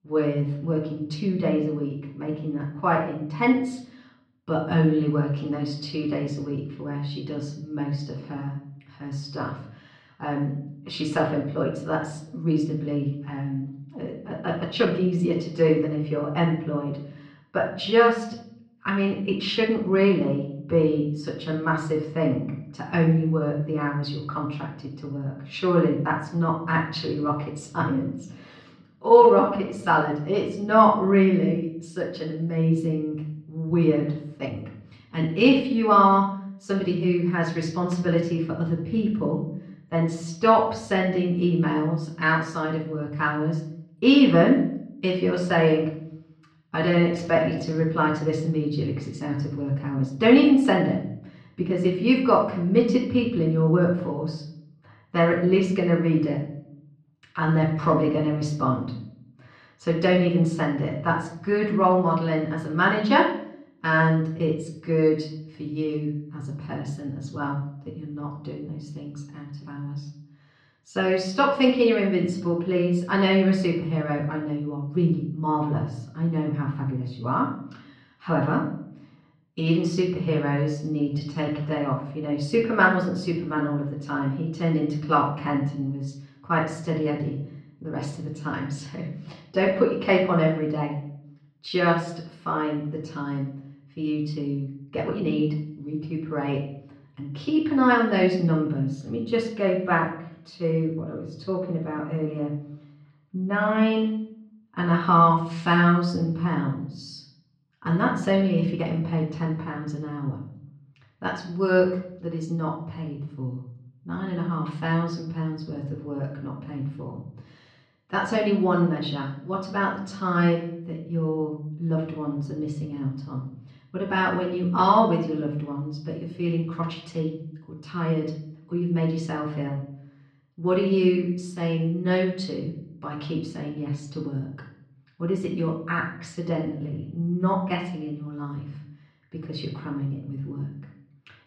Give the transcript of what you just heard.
with working two days a week, making that quite intense, but only working those two days a week for where she does most of her, her stuff. Um, She's self employed, so that's reasonably um, a, a chunk easier to do than if you're employed. But just, I mean, it shouldn't really be such a massive thing to only work the hours you're contracted to work. Surely that's not actually rocket science or rocket salad. It's not really such an amazing, weird thing. And if you are somebody who has responsibility for other people, then stop sending emails outside of work hours, even if you're saying, I don't expect you to reply to this immediately because it's out of work hours. Don't even send it because if you've got committed people in your workforce, they're at least going to read it and they're probably going to respond. So don't even send it. That's good role modeling as a manager and it's good for you as a person as well that you're not doing those things out of hours so stop thinking you're invincible please i know you're a superhero i know you are really marvelous i know how fabulous you are however even superheroes need to take a day off you know superman wasn't superman all of the time he turned into clark kent and was quite steady eddy the rest of the time so don't put your cape on every day just find the time for you to get what you need recuperate and keep an eye on those numbers. Let me just go back to what I was talking about earlier. £9,500. And, and that's only if you're getting paid £10 an hour. That's work that is not paid for. £9,500 worth of work not paid for. That's only one measure. What about the time that your loved ones are missing out on? What about when you are with your loved ones, but you're feeling crotchety or tired or you've made yourself ill? What are you saying no to by keep saying yes to work? What is it you're accidentally not getting in your life because you're cramming it with work?